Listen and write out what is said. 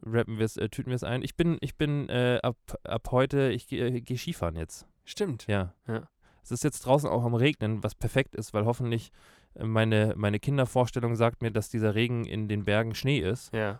Rappen wir es, äh, Tüten wir es ein. Ich bin, ich bin äh, ab, ab heute, ich gehe äh, geh Skifahren jetzt. Stimmt. Ja. ja. Es ist jetzt draußen auch am Regnen, was perfekt ist, weil hoffentlich. Meine, meine Kindervorstellung sagt mir, dass dieser Regen in den Bergen Schnee ist